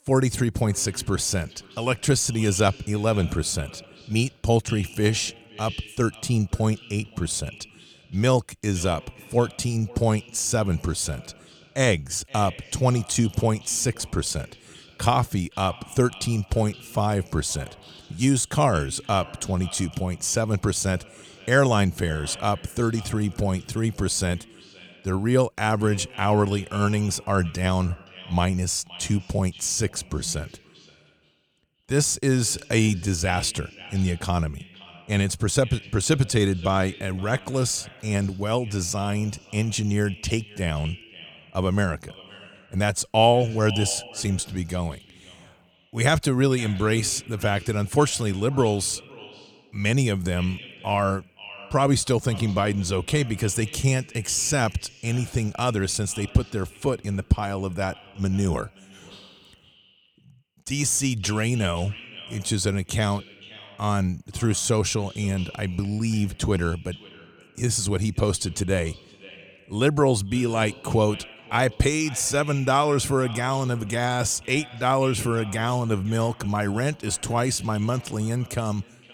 43.6%. Electricity is up 11%. Meat, poultry, fish up 13.8%. Milk is up 14.7% eggs up 22.6%, coffee up 13.5%, used cars up 22.7%, airline fares up 33.3%, the real average hourly earnings are down minus -2.6%. This is a disaster in the economy and it's precip- precipitated by a reckless and well-designed engineered takedown of america, and that's all where this seems to be going. we have to really embrace the fact that unfortunately liberals, many of them, are probably still thinking biden's okay because they can't accept anything other since they put their foot in the pile of that manure. dc drano, which is an account on through social and, i believe, twitter, but this is what he posted today. liberals be like, quote, I paid $7 for a gallon of gas, $8 for a gallon of milk. My rent is twice my monthly income.